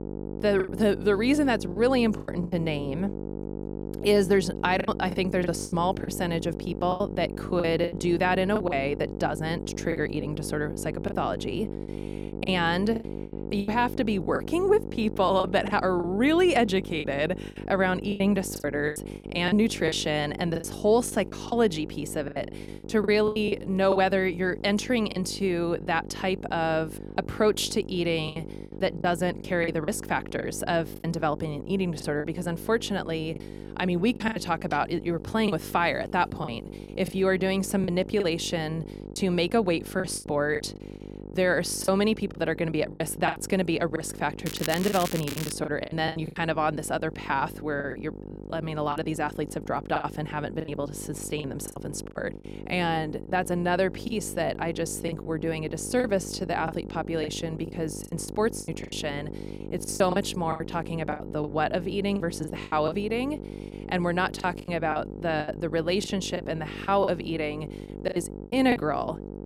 the, the the reason that's really important to name is there's I don't I think there's a small percentage of people that could do that in a way that doesn't trigger eating disorder psychopathology, and. You have to be working with people that are really educated around eating disorders and nutrition and this whole psychology piece of it to really know whether you're entering into that type of approach to eating that doesn't carry the risk factors of then developing an eating disorder. Because unfortunately, I mean, we kind of talk about it, you're playing with fire at that point. If you are doing some manipulation to make a weight for a sport, there are so many people that are going to be at risk that's going to be a risk factor to then develop an eating disorder and then you're kind of on this other path where you're i mean a lot of these athletes have dropped off and haven't been able to sustain themselves in sport and that's another piece that i just think we're doing a disservice to the athlete population because in sports nutrition it's so much more talking about the what of eating versus the how of eating and we're not talking about the the relationship and the how of eating that is integral